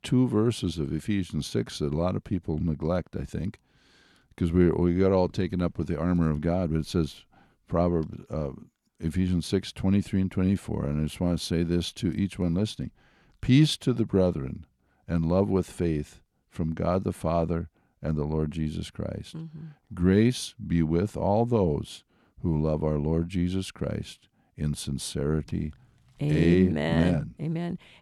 two verses of Ephesians six that a lot of people neglect. I think, because we we got all taken up with the armor of God. But it says, Ephesians uh, Ephesians six twenty three and twenty four. And I just want to say this to each one listening: Peace to the brethren, and love with faith from God the Father and the Lord Jesus Christ. Mm-hmm. Grace be with all those who love our Lord Jesus Christ in sincerity. Amen. amen amen